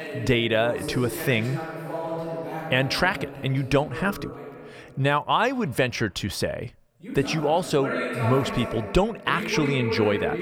Data to a thing, and track it, and you don't have to. Now, I would venture to say that you also most people don't actually enjoy that,